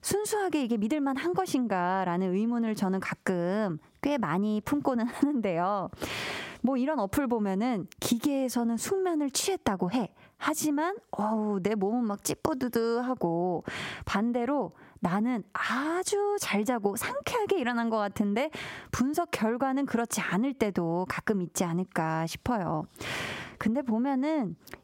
순수하게 이게 믿을 만한 것인가라는 의문을 저는 가끔 꽤 많이 품고는 하는데요 뭐 이런 어플 보면은 기계에서는 숙면을 취했다고 해 하지만 어우 내 몸은 막 찌뿌드드 하고 반대로 나는 아주 잘 자고 상쾌하게 일어난 것 같은데 분석 결과는 그렇지 않을 때도 가끔 있지 않을까 싶어요 근데 보면은